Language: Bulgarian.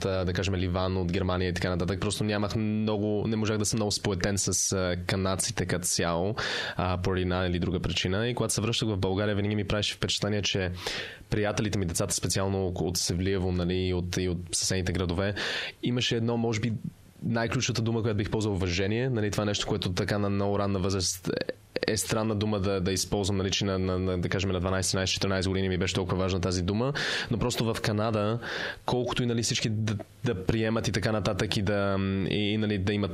да кажем, Ливан, от Германия и така нататък. Просто нямах много, не можах да съм много споетен с канадците като цяло, по една или друга причина. И когато се връщах в България, винаги ми правеше впечатление, че приятелите ми, децата, специално от Севлиево, нали? и от, от съседните градове, имаше едно, може би, най-ключовата дума, която бих ползвал уважение. Нали? Това нещо, което така на много ранна възраст е странна дума да, да използвам че на, на, на, да кажем, на 12 13 14 години ми беше толкова важна тази дума, но просто в Канада, колкото и нали всички да, да приемат и така нататък и да. И нали, да